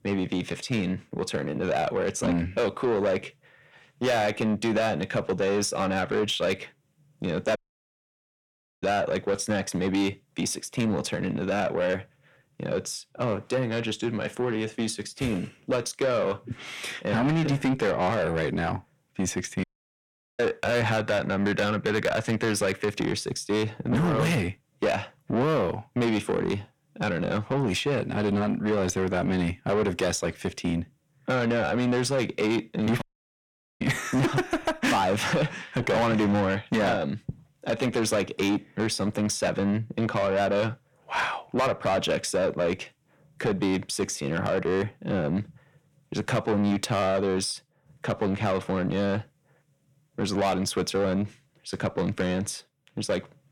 maybe V15 will turn into that, where it's like, mm. oh, cool. Like, yeah, I can do that in a couple of days on average. Like, you know, that'd after that, like, what's next? Maybe V16 will turn into that, where yeah, you know, it's, oh, dang, I just did my 40th V16. Let's go. And How many do you think there are right now, V16s? In I, I had that number down a bit ago. I think there's like 50 or 60. In the no world. way. Yeah. Whoa. Maybe 40. I don't know. Holy shit. I did not realize there were that many. I would have guessed like 15. Oh, no. I mean, there's like eight in You've Colorado. You've <or something>. No, five. Okay. I want to do more. Yeah. Um, I think there's like eight or something, seven in Colorado a lot of projects that like could be 16 or harder um, there's a couple in utah there's a couple in california there's a lot in switzerland there's a couple in france there's like